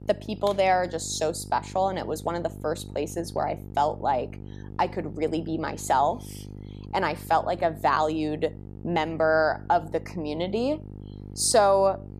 the people there are just so special. And it was one of the first places where I felt like I could really be myself. And I felt like a valued member of the community. So